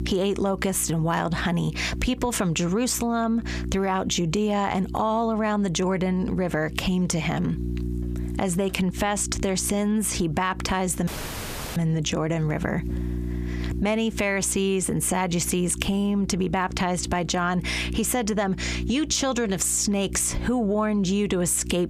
He ate locusts and wild honey. People from Jerusalem, throughout Judea, and all around the Jordan River came to him. As they confessed their sins, he baptized them in the Jordan River. Many Pharisees and Sadducees came to be baptized by John. He said to them, You children of snakes, who warned you to